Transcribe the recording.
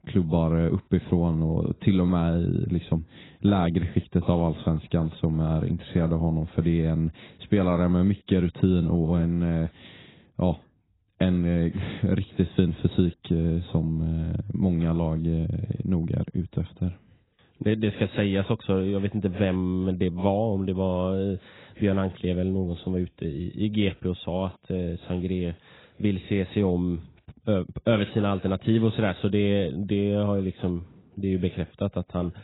klubbar uppifrån och till och med i liksom lägre skiktet av allsvenskan som är intresserade av honom. För det är en spelare med mycket rutin och en, ja, en riktigt fin fysik som många lag nog är ute efter. Det ska sägas också, jag vet inte vem det var, om det var Björn Anklev eller någon som var ute i GP och sa att Sangre vill se sig om över sina alternativ och så där. Så det, det, har ju liksom, det är ju bekräftat att han,